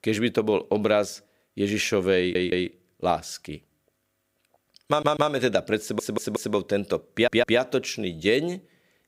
to bol obraz Ježišovej lásky. Máme teda pred sebou tento piatočný deň,